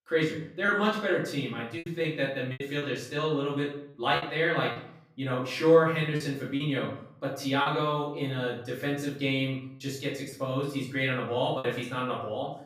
crazier. They're a much better team. I do think that the midfield there's still a little bit light there. Like you know, sure Henderson Fabinho but Thiago in a defensive game just gets exposed. He's great on a ball, but if he's not on a ball,